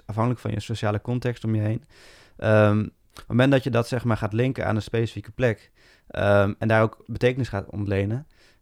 afhankelijk van je sociale context om je heen. Um, op het moment dat je dat, zeg maar, gaat linken aan een specifieke plek... Um, ...en daar ook betekenis gaat ontlenen...